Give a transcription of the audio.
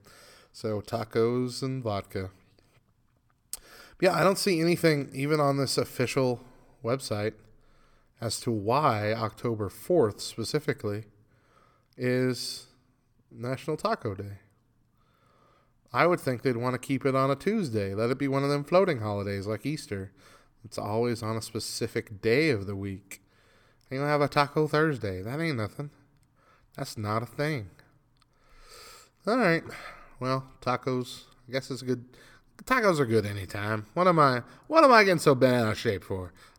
So, tacos and vodka. Yeah, I don't see anything even on this official website as to why October fourth specifically is National Taco Day. I would think they'd want to keep it on a Tuesday. Let it be one of them floating holidays like Easter. It's always on a specific day of the week. And you'll have a Taco Thursday. That ain't nothing. That's not a thing. Alright. Well, tacos I guess it's a good Tacos are good anytime. What am I what am I getting so bad out of shape for?